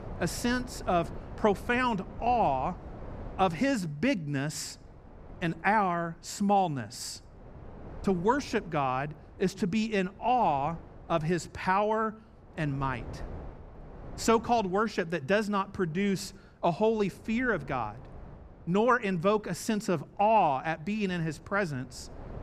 a sense of profound awe of his bigness and our smallness. To worship God is to be in awe of his power and might. So called worship that does not produce a holy fear of God, nor invoke a sense of awe at being in his presence,